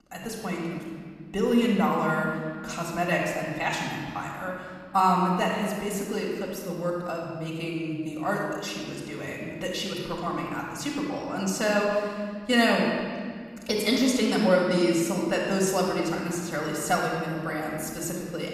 at this point, you know, billion dollar cosmetics and fashion empire um, that has basically eclipsed the work of making the art that she was doing that she was performing at the Super Bowl. And so, you know, it's interesting that more of these that those celebrities aren't necessarily selling their brands specifically